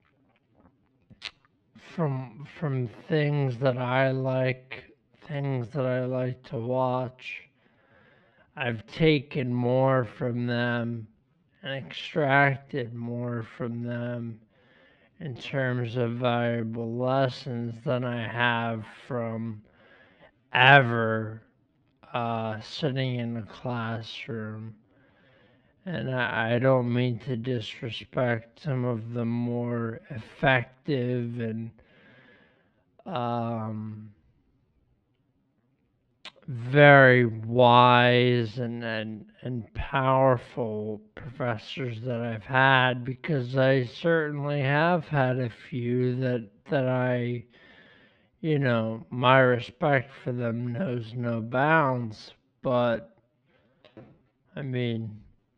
from from things that I like, things that I like to watch. I've taken more from them and extracted more from them in terms of valuable lessons than I have from ever uh, sitting in a classroom. And I, I don't mean to disrespect some of the more effective and. Um, very wise and, and, and powerful professors that i've had because i certainly have had a few that, that i you know my respect for them knows no bounds but i mean